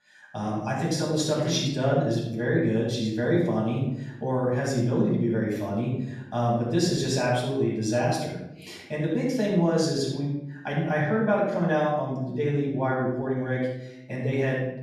I think some of the stuff mm-hmm. that she's done is very good. She's very funny, or has the ability to be very funny. Uh, but this is just absolutely a disaster. And the big thing was is we. I, I heard about it coming out on the Daily Wire, reporting Rick, and they had